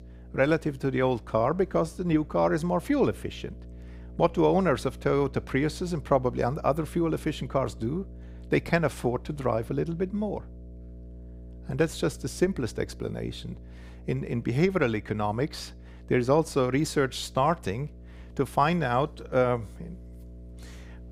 relative to the old car because the new car is more fuel efficient what do owners of toyota priuses and probably un- other fuel efficient cars do they can afford to drive a little bit more and that's just the simplest explanation in, in behavioral economics, there is also research starting to find out uh,